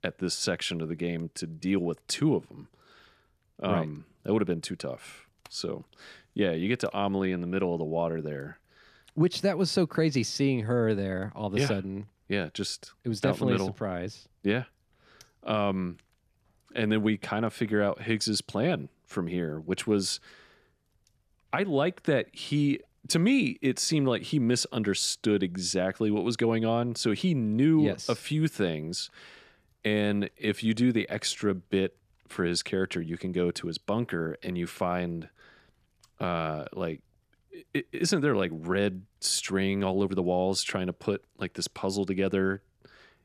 at this section of the game to deal with two of them. Um, right. that would have been too tough so yeah you get to Amelie in the middle of the water there which that was so crazy seeing her there all of a yeah. sudden yeah just it was definitely the a surprise yeah um, and then we kind of figure out higgs's plan from here which was i like that he to me it seemed like he misunderstood exactly what was going on so he knew yes. a few things and if you do the extra bit for his character, you can go to his bunker and you find uh like isn't there like red string all over the walls trying to put like this puzzle together